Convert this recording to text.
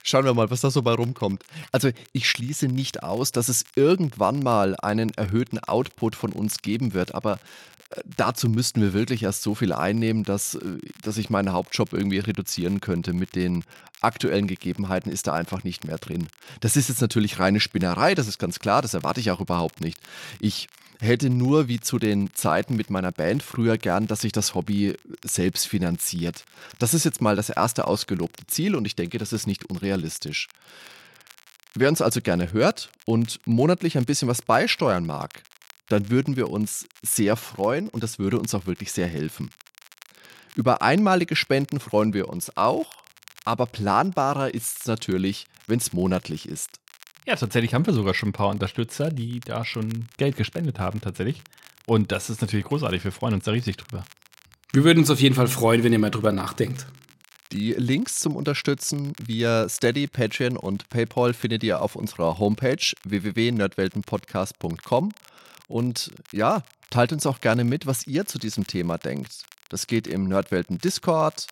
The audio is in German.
Schauen wir mal, was da so bei rumkommt. Also, ich schließe nicht aus, dass es irgendwann mal einen erhöhten Output von uns geben wird, aber dazu müssten wir wirklich erst so viel einnehmen, dass, dass ich meinen Hauptjob irgendwie reduzieren könnte. Mit den aktuellen Gegebenheiten ist da einfach nicht mehr drin. Das ist jetzt natürlich reine Spinnerei, das ist ganz klar, das erwarte ich auch überhaupt nicht. Ich hätte nur wie zu den Zeiten mit meiner Band früher gern, dass sich das Hobby selbst finanziert. Das ist jetzt mal das erste ausgelobte Ziel und ich denke, das ist nicht unrealistisch. Wer uns also gerne hört und monatlich ein bisschen was beisteuern mag, dann würden wir uns sehr freuen und das würde uns auch wirklich sehr helfen. Über einmalige Spenden freuen wir uns auch, aber planbarer ist es natürlich, wenn es monatlich ist. Ja, tatsächlich haben wir sogar schon ein paar Unterstützer, die da schon Geld gespendet haben, tatsächlich. Und das ist natürlich großartig. Wir freuen uns da riesig drüber. Wir würden uns auf jeden Fall freuen, wenn ihr mal drüber nachdenkt. Die Links zum Unterstützen via Steady, Patreon und Paypal findet ihr auf unserer Homepage www.nordweltenpodcast.com Und ja, teilt uns auch gerne mit, was ihr zu diesem Thema denkt. Das geht im Nerdwelten-Discord,